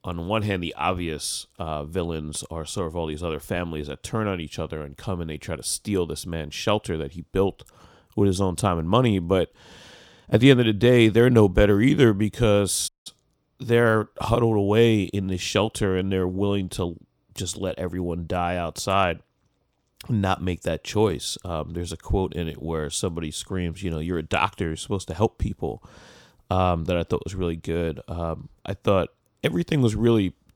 on one hand, the obvious uh, villains are sort of all these other families that turn on each other and come and they try to steal this man's shelter that he built with his own time and money. But at the end of the day, they're no better either because they're huddled away in this shelter and they're willing to just let everyone die outside. Not make that choice. Um, there's a quote in it where somebody screams, You know, you're a doctor, you're supposed to help people. Um, that I thought was really good. Um, I thought everything was really